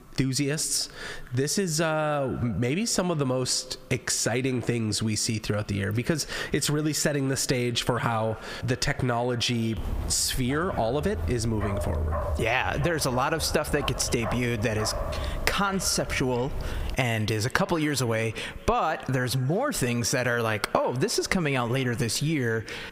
this is uh maybe some of the most exciting things we see throughout the year because it's really setting the stage for how the technology sphere all of it is moving forward yeah there's a lot of stuff that gets debuted that is conceptual and is a couple years away but there's more things that are like, oh, this is coming out later this year.